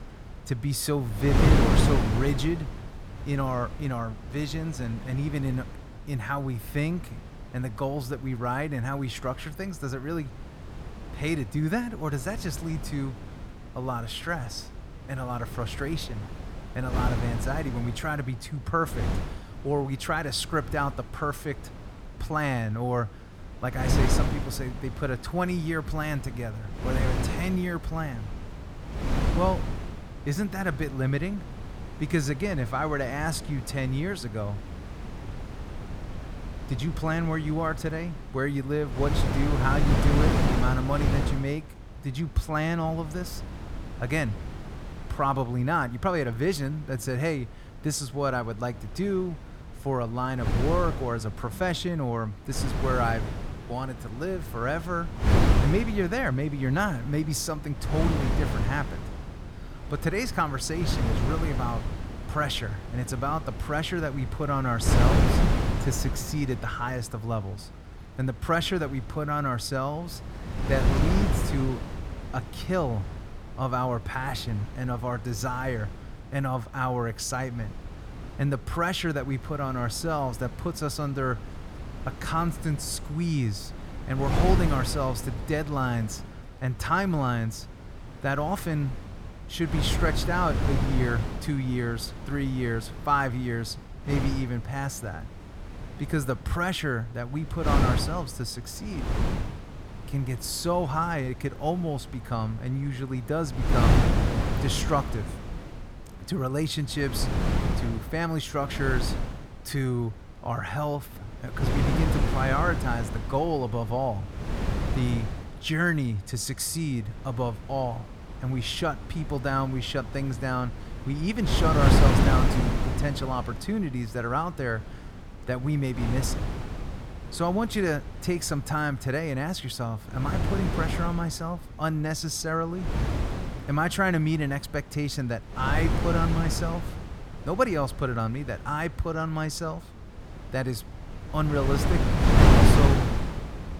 to be so vivid or so rigid in our, in our visions and, and even in, in how we think? And the goals that we ride and how we structure things, does it really pay to do that? Or does that just lead to a lot of stress and a lot of frustration and a lot of anxiety when we try to be too perfect or we try to script out the perfect plan? Or like I say, some people say they put a 20 year plan together or they have a 10 year plan. Well, isn't that a bit limiting? Because again, if I were to ask you 10 years ago, did you plan where you are today? Where you live, what you do, how you do it, the amount of money that you make? Did you plan all of this? Again, probably not. You probably had a vision that said, hey, this is what I would like to do for a line of work or as a profession, or this is where I've wanted to live forever. And maybe you're there, maybe you're not. Maybe something totally different happened. But today's conversation is really about pressure, and it's about the pressure that we put on ourselves. To succeed at the highest of levels. And the pressure that we put on ourselves that leads to a kill of our passion and of our desire and of our excitement. And the pressure that we put on ourselves that puts us under a constant squeeze and we're holding ourselves to deadlines and timelines that often should be stretched out a year, two years, three years, five years, maybe even past that. Because the pressure that we put on ourselves to succeed can get so high, it could almost become, and usually does become, destructive to relationships, to family structures, to our health. Because we begin to prioritize the goal above all, the journey to succeed above all. And we shut people down, we shut things down, we even shut ourselves down to potential opportunities that are out there that we may be missing. So I want you to take some time today and ask yourself, am I putting pressure on myself unnecessarily? Am I trying to meet an expectation that I put on myself? Nobody else put it on me, that I put on myself that is unrealistic and also